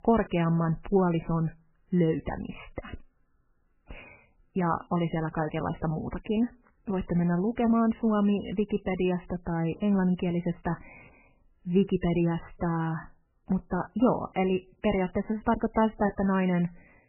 korkeamman puolison löytämistä. Ja oli siellä kaikenlaista muutakin. Voitte mennä lukemaan Suomi Wikipediasta tai englanninkielisestä Wikipediasta. Mutta joo, eli periaatteessa se tarkoittaa sitä, että nainen,